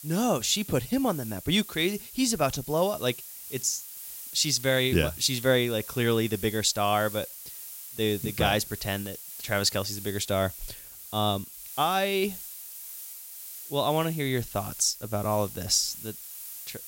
No, she put him on the map. Are you crazy? He's about to blow up." Like it's, she's very yeah. she's very like clearly the bigger star, but the the yeah. guys pretend that Travis Kelsey's the bigger star. Um, I well i want to hear your thoughts about all of this the,